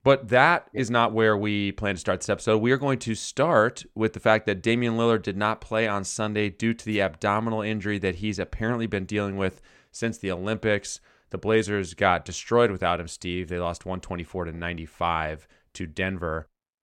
but that is not where we plan to start this episode. We are going to start with the fact that Damian Lillard did not play on Sunday due to the abdominal injury that he's apparently been dealing with since the Olympics. The Blazers got destroyed without him, Steve. They lost one twenty four to ninety five to Denver.